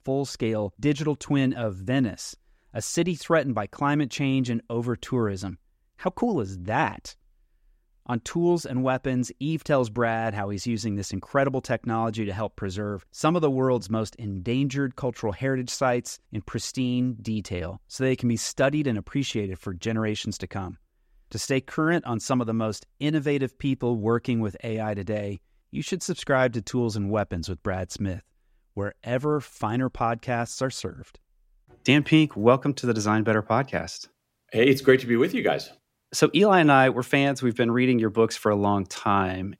full-scale digital twin of Venice. A city threatened by climate change and over tourism. How cool is that? On Tools and Weapons, Eve tells Brad how he's using this incredible technology to help preserve some of the world's most endangered cultural heritage sites in pristine detail so they can be studied and appreciated for generations to come. To stay current on some of the most innovative people working with AI today, you should subscribe to Tools and Weapons with Brad Smith, wherever finer podcasts are served. Dan Pink, welcome to the Design Better Podcast. Hey, it's great to be with you guys. So, Eli and I, we're fans. We've been reading your books for a long time.